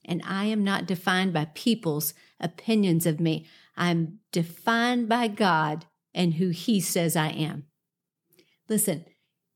And I am not defined by people's opinions of me. I'm defined by God. And who he says I am. Listen,